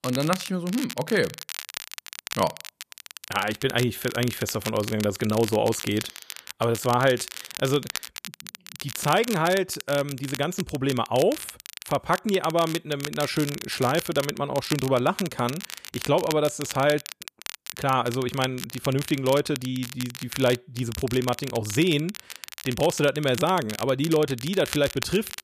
Und dann dachte ich mir so, hm, okay, ja. Ja, ich bin eigentlich, eigentlich fest davon ausgegangen, dass es genau so ausgeht. Aber das war halt Also, die zeigen halt ähm, diese ganzen Probleme auf Verpacken die aber mit, ne, mit einer schönen Schleife, damit man auch schön drüber lachen kann. Ich glaube aber, dass das halt klar, also ich meine, die vernünftigen Leute, die, die die vielleicht diese Problematik auch sehen, den brauchst du da nicht mehr sagen. Aber die Leute, die das vielleicht betrifft,